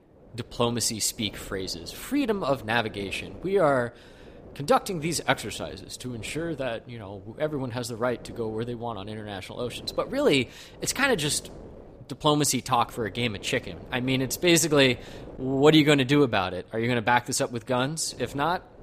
diplomacy speak phrases freedom of navigation we are conducting these exercises to ensure that you know everyone has the right to go where they want on international oceans but really it's kind of just diplomacy talk for a game of chicken i mean it's basically what are you going to do about it are you going to back this up with guns if not